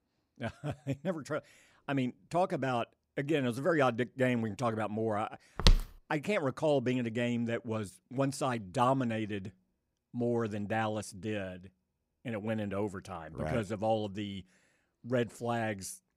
never trailed I mean talk about again it was a very odd d- game we can talk about more I, I can't recall being in a game that was one side dominated more than Dallas did and it went into overtime right. because of all of the red flags,